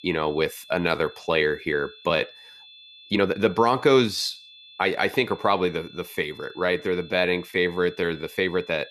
you know with another player here but you know the, the broncos i i think are probably the the favorite right they're the betting favorite they're the favorite that